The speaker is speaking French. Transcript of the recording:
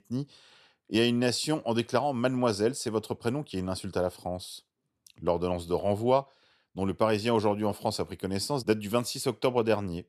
et à une nation en déclarant Mademoiselle, c'est votre prénom qui est une insulte à la France. L'ordonnance de renvoi, dont le Parisien aujourd'hui en France a pris connaissance, date du 26 octobre dernier.